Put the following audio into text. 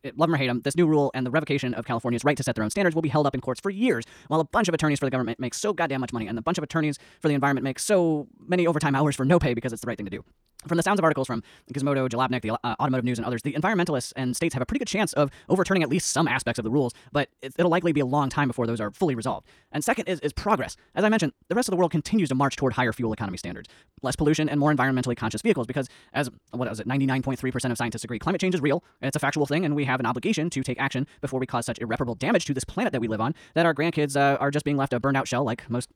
it, love them or hate them. This new rule and the revocation of California's right to set their own standards will be held up in courts for years, while a bunch of attorneys for the government make so goddamn much money, and the bunch of attorneys for the environment make so many overtime hours for no pay because it's the right thing to do. From the sounds of articles from Gizmodo, Jalabnik, the uh, Automotive News, and others, the environmentalists and states have a pretty good chance of overturning at least some aspects of the rules, but it, it'll likely be a long time before those are fully resolved. And second is is progress. As I mentioned, the rest of the world continues to march toward higher fuel economy standards, less pollution, and more environmentally conscious vehicles. Because as what is it 99.3% of scientists agree climate change is real it's a factual thing and we have an obligation to take action before we cause such irreparable damage to this planet that we live on that our grandkids uh, are just being left a burned out shell like most